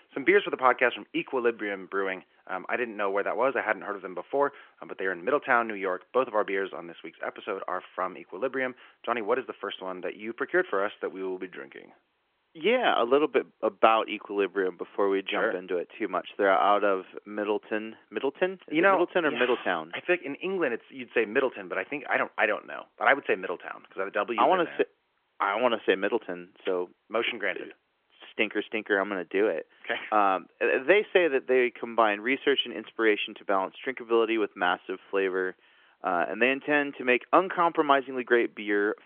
some beers for the podcast from Equilibrium Brewing. Um, I didn't know where that was; I hadn't heard of them before. Um, but they are in Middletown, New York. Both of our beers on this week's episode are from Equilibrium. Johnny, what is the first one that you procured for us that we will be drinking? Yeah, a little bit about Equilibrium before we jump sure. into it too much. They're out of Middleton. Middleton, is you it know, Middleton or yeah, Middletown? I think in England, it's you'd say Middleton, but I think I don't, I don't know, but I would say Middletown because of the a W. I want to say. I want to say Middleton. So, motion granted. Stinker, stinker. I'm going to do it. Okay. Um, they say that they combine research and inspiration to balance drinkability with massive flavor. Uh, and they intend to make uncompromisingly great beer